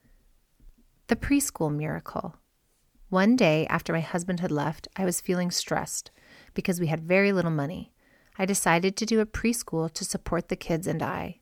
The preschool miracle. One day after my husband had left, I was feeling stressed. Because we had very little money, I decided to do a preschool to support the kids and I.